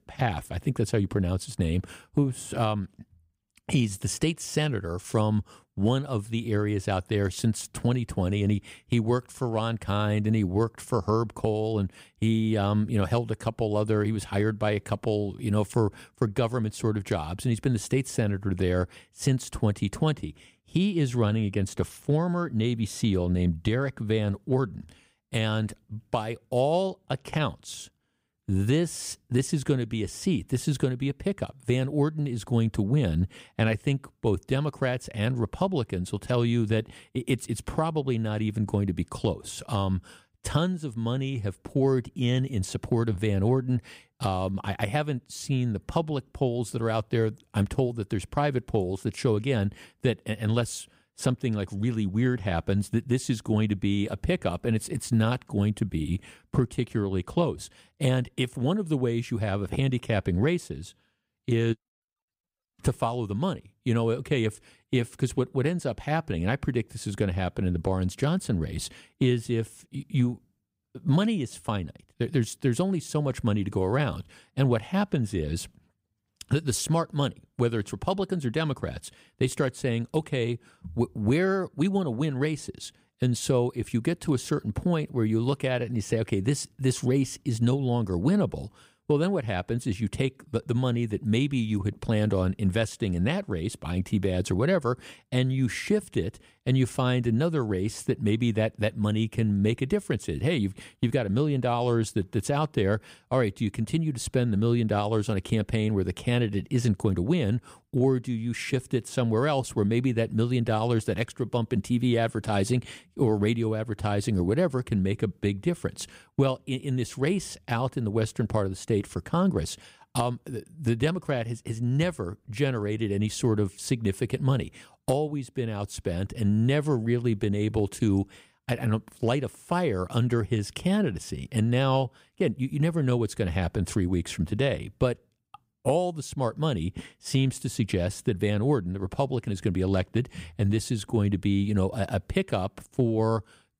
Path. I think that's how you pronounce his name. Who's um, He's the state senator from one of the areas out there since twenty twenty and he, he worked for Ron Kind and he worked for Herb Cole and he um, you know held a couple other he was hired by a couple, you know, for, for government sort of jobs and he's been the state senator there since twenty twenty. He is running against a former Navy SEAL named Derek Van Orden and by all accounts this this is going to be a seat. This is going to be a pickup. Van Orden is going to win, and I think both Democrats and Republicans will tell you that it's it's probably not even going to be close. Um, tons of money have poured in in support of Van Orden. Um, I, I haven't seen the public polls that are out there. I'm told that there's private polls that show again that unless. Something like really weird happens. That this is going to be a pickup, and it's it's not going to be particularly close. And if one of the ways you have of handicapping races is to follow the money, you know, okay, if if because what, what ends up happening, and I predict this is going to happen in the Barnes Johnson race, is if you money is finite, there's, there's only so much money to go around, and what happens is that the smart money whether it's republicans or democrats they start saying okay where we want to win races and so if you get to a certain point where you look at it and you say okay this, this race is no longer winnable well then what happens is you take the money that maybe you had planned on investing in that race buying t bads or whatever and you shift it and you find another race that maybe that that money can make a difference in. Hey, you've you've got a million dollars that that's out there. All right, do you continue to spend the million dollars on a campaign where the candidate isn't going to win, or do you shift it somewhere else where maybe that million dollars, that extra bump in TV advertising or radio advertising or whatever, can make a big difference? Well, in, in this race out in the western part of the state for Congress. Um, the, the democrat has has never generated any sort of significant money always been outspent and never really been able to I, I don't, light a fire under his candidacy and now again you, you never know what's going to happen three weeks from today but all the smart money seems to suggest that van orden the republican is going to be elected and this is going to be you know a, a pickup for